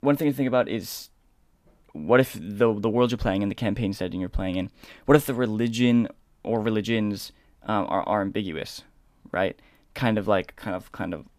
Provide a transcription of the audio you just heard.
one thing to think about is, what if the the world you're playing in, the campaign setting you're playing in, what if the religion or religions um, are are ambiguous, right? Kind of like kind of kind of